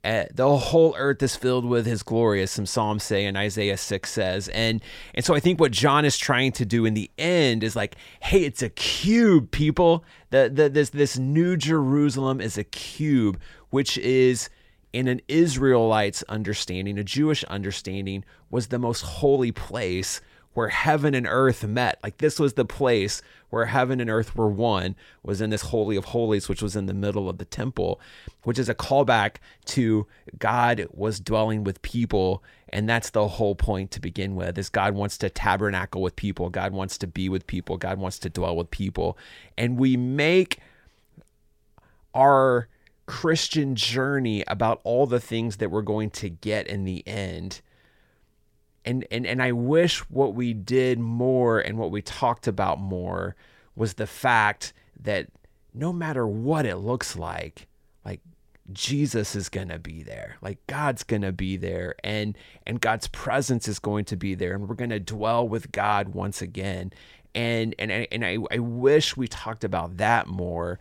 uh, the whole earth is filled with his glory as some Psalms say and Isaiah six says, and, and so I think what John is trying to do in the end is like, Hey, it's a cube people that this, this new Jerusalem is a cube, which is in an Israelites understanding, a Jewish understanding was the most holy place where heaven and earth met like this was the place where heaven and earth were one was in this holy of holies which was in the middle of the temple which is a callback to god was dwelling with people and that's the whole point to begin with is god wants to tabernacle with people god wants to be with people god wants to dwell with people and we make our christian journey about all the things that we're going to get in the end and, and And I wish what we did more and what we talked about more was the fact that no matter what it looks like, like Jesus is gonna be there. Like God's gonna be there and and God's presence is going to be there and we're gonna dwell with God once again and and and I, and I, I wish we talked about that more